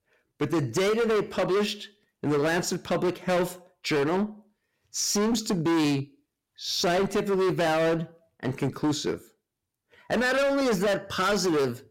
but the data they published in the Lancet Public Health Journal seems to be. Scientifically valid and conclusive. And not only is that positive